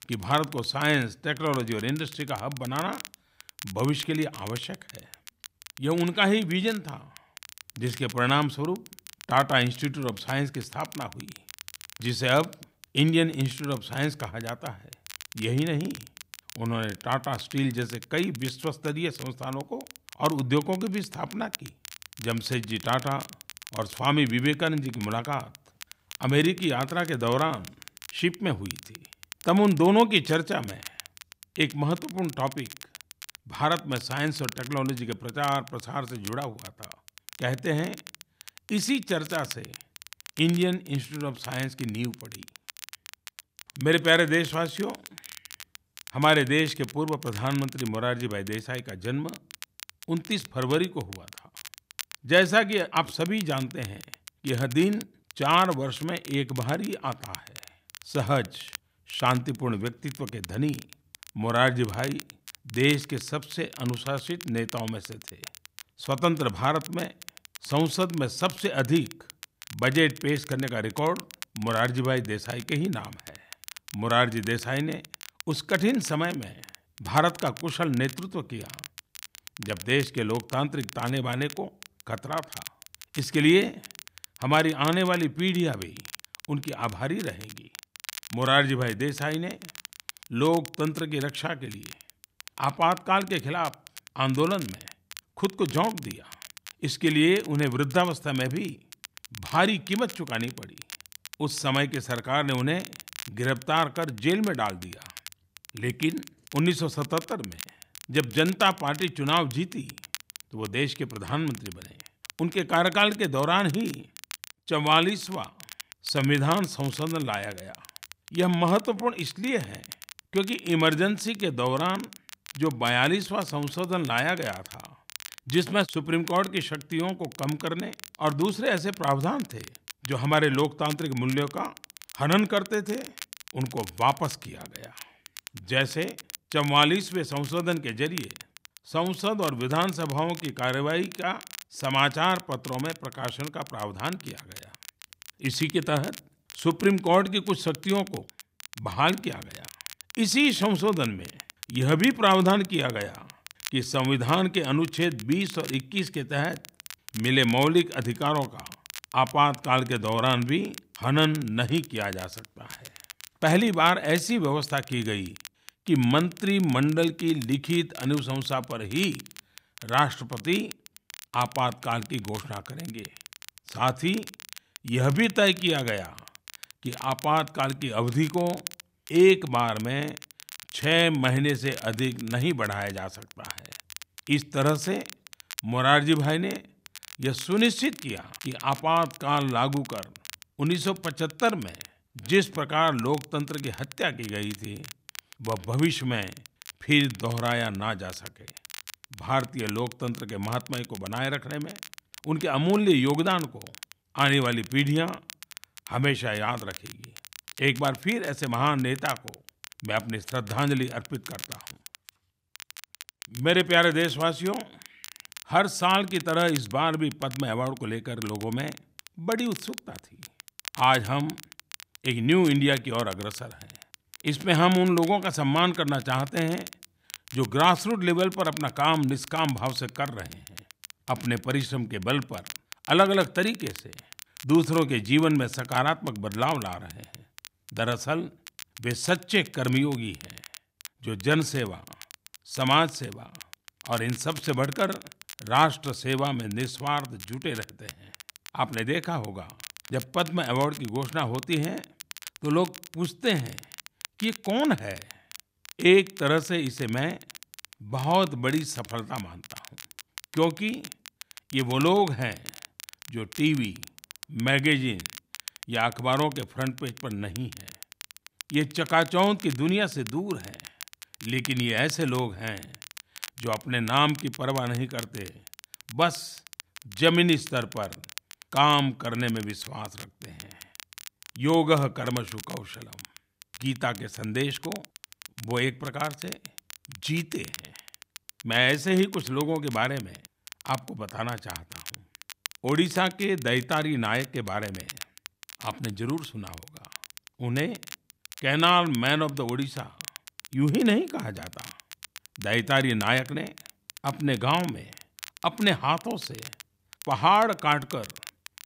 कि भारत को science technology और इंडस्ट्री का हब बनाना भविष्य के लिए आवश्यक है यह उनका ही विजन था जिसके स्वरूप टाटा इंस्टीट्यूट ऑफ साइंस की स्थापना हुई जिसे अब इंडियन इंस्टीट्यूट ऑफ साइंस कहा जाता है यही नहीं उन्होंने टाटा स्टील जैसे कई विश्व स्तरीय संस्थानों को और उद्योगों की भी स्थापना की जमशेद जी टाटा और स्वामी विवेकानंद जी की मुलाकात अमेरिकी यात्रा के दौरान शिप में हुई थी तब उन दोनों की चर्चा में एक महत्वपूर्ण टॉपिक भारत में साइंस और टेक्नोलॉजी के प्रचार प्रसार से जुड़ा हुआ था कहते हैं इसी चर्चा से इंडियन इंस्टीट्यूट ऑफ साइंस की नींव पड़ी मेरे प्यारे देशवासियों हमारे देश के पूर्व प्रधानमंत्री मोरारजी भाई देसाई का जन्म 29 फरवरी को हुआ था जैसा कि आप सभी जानते हैं कि यह दिन चार वर्ष में एक बार ही आता है सहज शांतिपूर्ण व्यक्तित्व के धनी मोरारजी भाई देश के सबसे अनुशासित नेताओं में से थे स्वतंत्र भारत में संसद में सबसे अधिक बजट पेश करने का रिकॉर्ड मुरारजी भाई देसाई के ही नाम है मोरारजी देसाई ने उस कठिन समय में भारत का कुशल नेतृत्व किया जब देश के लोकतांत्रिक ताने बाने को खतरा था इसके लिए हमारी आने वाली पीढ़ियां भी उनकी आभारी रहेंगी मोरारजी भाई देसाई ने लोकतंत्र की रक्षा के लिए आपातकाल के खिलाफ आंदोलन में खुद को झोंक दिया इसके लिए उन्हें वृद्धावस्था में भी भारी कीमत चुकानी पड़ी उस समय की सरकार ने उन्हें गिरफ्तार कर जेल में डाल दिया लेकिन 1977 में जब जनता पार्टी चुनाव जीती तो वो देश के प्रधानमंत्री बने उनके कार्यकाल के दौरान ही चवालीसवा संविधान संशोधन लाया गया यह महत्वपूर्ण इसलिए है क्योंकि इमरजेंसी के दौरान जो बयालीसवां संशोधन लाया गया था जिसमें सुप्रीम कोर्ट की शक्तियों को कम करने और दूसरे ऐसे प्रावधान थे जो हमारे लोकतांत्रिक मूल्यों का हनन करते थे उनको वापस किया गया जैसे चौवालीसवे संशोधन के जरिए संसद और विधानसभाओं की कार्यवाही का समाचार पत्रों में प्रकाशन का प्रावधान किया गया इसी के तहत सुप्रीम कोर्ट की कुछ शक्तियों को बहाल किया गया इसी संशोधन में यह भी प्रावधान किया गया कि संविधान के अनुच्छेद 20 और 21 के तहत मिले मौलिक अधिकारों का आपातकाल के दौरान भी हनन नहीं किया जा सकता है पहली बार ऐसी व्यवस्था की गई कि मंत्रिमंडल की लिखित अनुशंसा पर ही राष्ट्रपति आपातकाल की घोषणा करेंगे साथ ही यह भी तय किया गया कि आपातकाल की अवधि को एक बार में छह महीने से अधिक नहीं बढ़ाया जा सकता है इस तरह से मोरारजी भाई ने यह सुनिश्चित किया कि आपातकाल लागू कर 1975 में जिस प्रकार लोकतंत्र की हत्या की गई थी वह भविष्य में फिर दोहराया ना जा सके भारतीय लोकतंत्र के महात्मा को बनाए रखने में उनके अमूल्य योगदान को आने वाली पीढ़ियां हमेशा याद रखेगी एक बार फिर ऐसे महान नेता को मैं अपनी श्रद्धांजलि अर्पित करता हूं मेरे प्यारे देशवासियों हर साल की तरह इस बार भी पद्म अवार्ड को लेकर लोगों में बड़ी उत्सुकता थी आज हम एक न्यू इंडिया की ओर अग्रसर है इसमें हम उन लोगों का सम्मान करना चाहते हैं जो ग्रासरूट लेवल पर अपना काम निष्काम भाव से कर रहे हैं अपने परिश्रम के बल पर अलग अलग तरीके से दूसरों के जीवन में सकारात्मक बदलाव ला रहे हैं दरअसल वे सच्चे कर्मयोगी हैं जो जनसेवा, समाज सेवा और इन सब से बढ़कर राष्ट्र सेवा में निस्वार्थ जुटे रहते हैं आपने देखा होगा जब पद्म अवॉर्ड की घोषणा होती है तो लोग पूछते हैं कि ये कौन है एक तरह से इसे मैं बहुत बड़ी सफलता मानता हूँ क्योंकि ये वो लोग हैं जो टीवी, मैगजीन या अखबारों के फ्रंट पेज पर नहीं है ये चकाचौंध की दुनिया से दूर है लेकिन ये ऐसे लोग हैं जो अपने नाम की परवाह नहीं करते बस जमीनी स्तर पर काम करने में विश्वास रखते हैं योग कर्म कौशलम गीता के संदेश को वो एक प्रकार से जीते हैं मैं ऐसे ही कुछ लोगों के बारे में आपको बताना चाहता हूं ओडिशा के दैतारी नायक के बारे में आपने जरूर सुना होगा उन्हें canal man of the Odisha you ही नहीं कहा जाता दैतारी नायक ने अपने गांव में अपने हाथों से पहाड़ काटकर